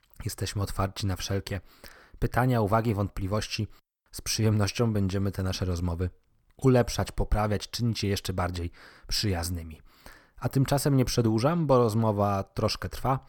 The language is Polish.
Jesteśmy otwarci na wszelkie pytania, uwagi, wątpliwości. Z przyjemnością będziemy te nasze rozmowy ulepszać, poprawiać, czynić je jeszcze bardziej przyjaznymi. A tymczasem nie przedłużam, bo rozmowa troszkę trwa.